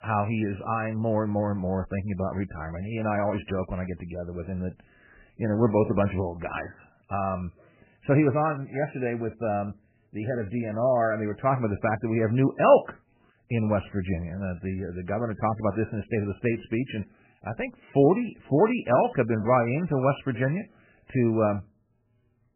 how he is eyeing more and more and more, thinking about retirement. He and I always joke when I get together with him that you know we're both a bunch of old guys. Um, so he was on yesterday with. Um, the head of DNR, and they were talking about the fact that we have new elk in West Virginia. The the, the governor talked about this in a state of the state speech, and I think 40, 40 elk have been brought into West Virginia to, um,